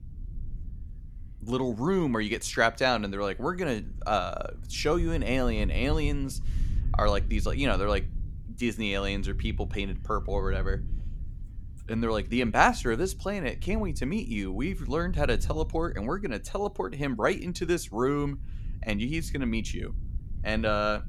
little room where you get strapped down and they're like, we're going to uh, show you an alien. Aliens are like these, like you know, they're like Disney aliens or people painted purple or whatever. And they're like, the ambassador of this planet, can't wait to meet you. We've learned how to teleport, and we're gonna teleport him right into this room, and he's gonna meet you. And uh.